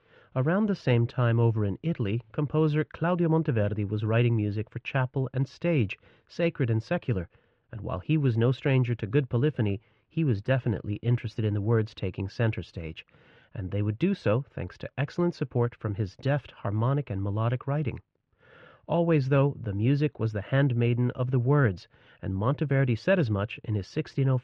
Around the same time, over in Italy, composer Claudio Monteverdi was writing music for chapel and stage, sacred and secular, and while he was no stranger to good polyphony, he was definitely interested in the words taking center stage, and they would do so thanks to excellent support from his deft harmonic and melodic writing. Always, though, the music was the handmaiden of the words, and Monteverdi said as much in his